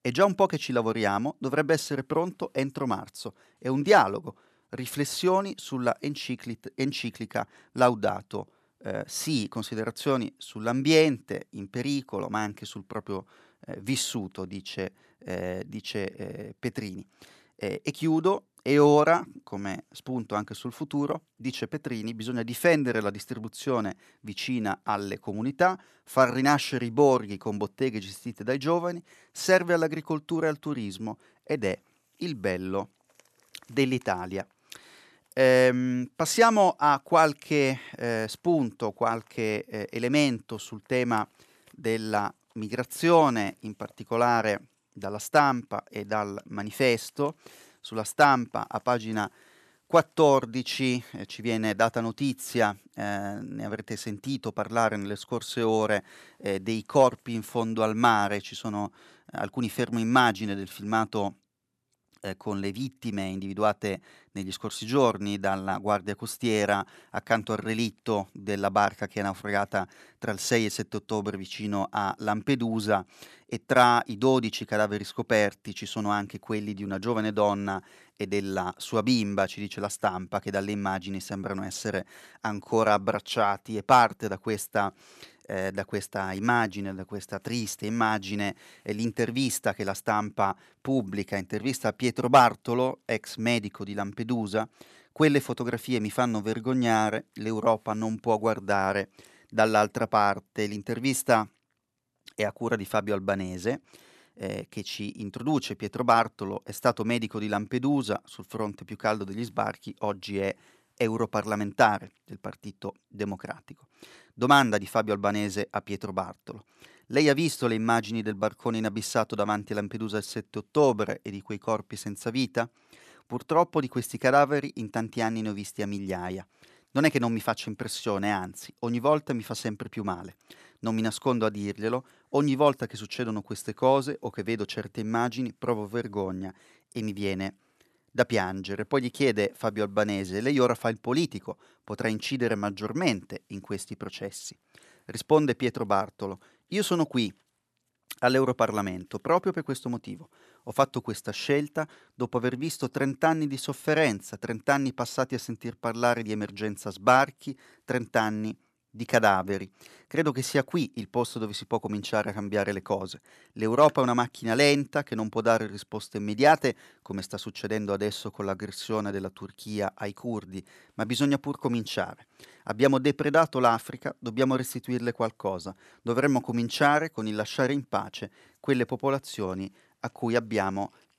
È già un po' che ci lavoriamo, dovrebbe essere pronto entro marzo. È un dialogo, riflessioni sulla enciclit- enciclica Laudato. Eh, sì, considerazioni sull'ambiente in pericolo, ma anche sul proprio eh, vissuto, dice, eh, dice eh, Petrini. Eh, e chiudo, e ora, come spunto anche sul futuro, dice Petrini, bisogna difendere la distribuzione vicina alle comunità, far rinascere i borghi con botteghe gestite dai giovani, serve all'agricoltura e al turismo ed è il bello dell'Italia. Eh, passiamo a qualche eh, spunto, qualche eh, elemento sul tema della migrazione, in particolare dalla stampa e dal manifesto. Sulla stampa a pagina 14 eh, ci viene data notizia, eh, ne avrete sentito parlare nelle scorse ore, eh, dei corpi in fondo al mare, ci sono alcuni fermo immagine del filmato con le vittime individuate negli scorsi giorni dalla guardia costiera accanto al relitto della barca che è naufragata tra il 6 e il 7 ottobre vicino a Lampedusa e tra i 12 cadaveri scoperti ci sono anche quelli di una giovane donna e della sua bimba, ci dice la stampa, che dalle immagini sembrano essere ancora abbracciati e parte da questa... Eh, da questa immagine, da questa triste immagine, l'intervista che la stampa pubblica, intervista a Pietro Bartolo, ex medico di Lampedusa, quelle fotografie mi fanno vergognare, l'Europa non può guardare dall'altra parte, l'intervista è a cura di Fabio Albanese eh, che ci introduce, Pietro Bartolo è stato medico di Lampedusa sul fronte più caldo degli sbarchi, oggi è europarlamentare del partito democratico domanda di Fabio Albanese a Pietro Bartolo lei ha visto le immagini del barcone inabissato davanti a Lampedusa il 7 ottobre e di quei corpi senza vita purtroppo di questi cadaveri in tanti anni ne ho visti a migliaia non è che non mi faccia impressione anzi ogni volta mi fa sempre più male non mi nascondo a dirglielo ogni volta che succedono queste cose o che vedo certe immagini provo vergogna e mi viene da piangere, poi gli chiede Fabio Albanese, lei ora fa il politico, potrà incidere maggiormente in questi processi? Risponde Pietro Bartolo, io sono qui all'Europarlamento proprio per questo motivo. Ho fatto questa scelta dopo aver visto 30 anni di sofferenza, 30 anni passati a sentir parlare di emergenza sbarchi, 30 anni di cadaveri. Credo che sia qui il posto dove si può cominciare a cambiare le cose. L'Europa è una macchina lenta che non può dare risposte immediate, come sta succedendo adesso con l'aggressione della Turchia ai curdi, ma bisogna pur cominciare. Abbiamo depredato l'Africa, dobbiamo restituirle qualcosa. Dovremmo cominciare con il lasciare in pace quelle popolazioni a cui abbiamo